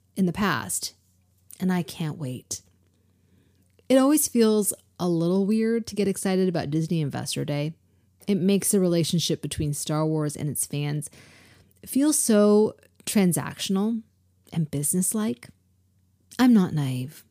in the past and i can't wait it always feels a little weird to get excited about disney investor day it makes the relationship between star wars and its fans feels so transactional and businesslike i'm not naive